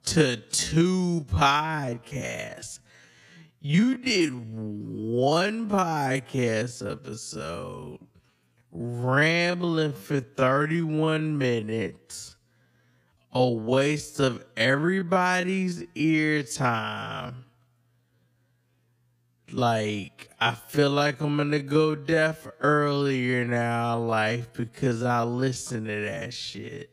to two podcasts. You did one podcast episode, rambling for 31 minutes, a waste of everybody's ear time. Like, I feel like I'm gonna go deaf earlier in in life because I listen to that shit.